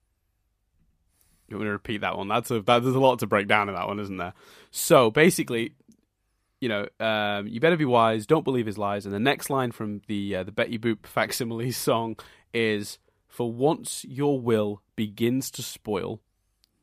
I'm going to repeat that one. That's a that, There's a lot to break down in that one, isn't there? So basically, you know, um, you better be wise. Don't believe his lies. And the next line from the uh, the Betty Boop facsimile song is, for once your will begins to spoil,